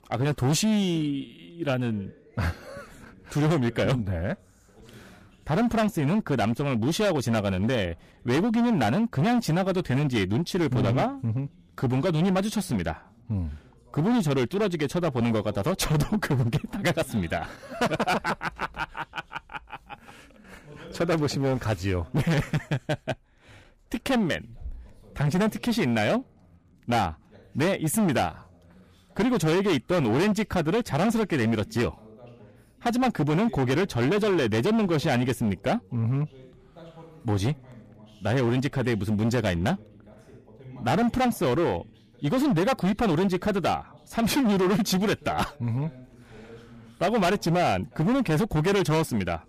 아, 그냥 도시라는 두려움일까요? 네. 다른 프랑스인은 그 남성을 무시하고 지나가는데, 외국인인 나는 그냥 지나가도 되는지 눈치를 보다가, 음흠. 그분과 눈이 마주쳤습니다. 음. 그분이 저를 뚫어지게 쳐다보는 것 같아서 저도 그분께 다가갔습니다. 쳐다 보시면 가지요. 티켓맨, 당신은 티켓이 있나요? 나, 네, 있습니다. 그리고 저에게 있던 오렌지 카드를 자랑스럽게 내밀었지요. 하지만 그분은 고개를 절레절레 내젓는 것이 아니겠습니까? 으흠. 뭐지? 나의 오렌지 카드에 무슨 문제가 있나? 나름 프랑스어로 이것은 내가 구입한 오렌지 카드다. 30유로를 지불했다. 으흠. 라고 말했지만 그분은 계속 고개를 저었습니다.